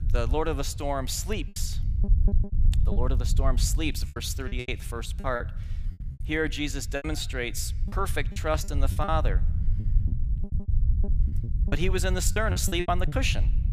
the lord of the storm sleeps the Lord of the Storm Sleeps, verse 38, first part. Here, Jesus demonstrates perfect trust in the Father. But he was in the stern, asleep on the cushion.